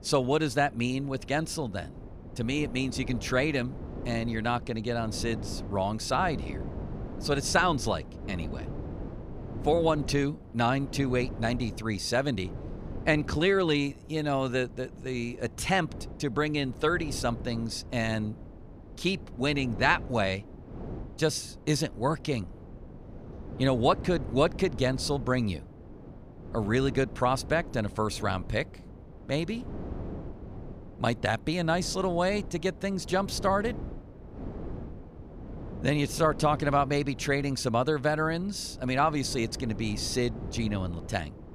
so what does that mean with gensel then to me it means you can trade him and you're not going to get on sid's wrong side here that's what it sounds like anyway 412-928-9370 and clearly you know the, the, the attempt to bring in 30 somethings and keep winning that way just isn't working you know what could what could gensel bring you a really good prospect and a first-round pick, maybe. Might that be a nice little way to get things jump-started? Then you start talking about maybe trading some other veterans. I mean, obviously, it's going to be Sid, Gino, and Letang.